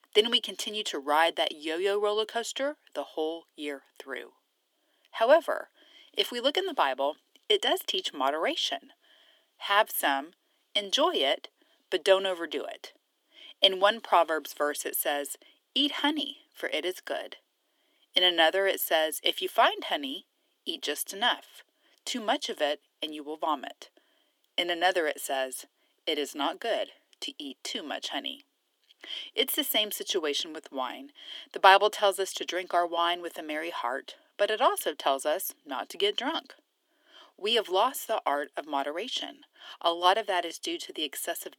Then we continue to ride that yo yo roller coaster the whole year through. However, if we look in the Bible, it does teach moderation have some, enjoy it, but don't overdo it. In one Proverbs verse, it says, Eat honey, for it is good. In another, it says, If you find honey, eat just enough. Too much of it, and you will vomit. In another, it says, It is not good to eat too much honey. It's the same situation with wine. The Bible tells us to drink our wine with a merry heart, but it also tells us not to get drunk. We have lost the art of moderation. A lot of that is due to the excessive